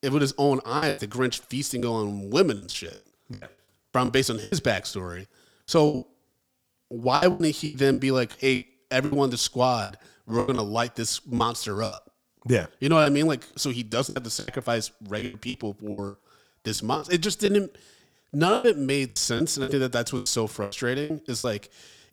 it with his own eyes, the Grinch feasting on women and shit. Yeah. From based on his backstory. So why wouldn't he then be like, hey, everyone the squad, we're going to light this monster up? Yeah. You know what I mean? Like, so he doesn't have to sacrifice regular people for this monster. It just didn't, none of it made sense. And I think that that's what's so frustrating is like,